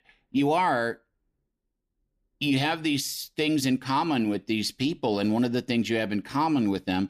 you are you have these things in common with these people and one of the things you have in common with them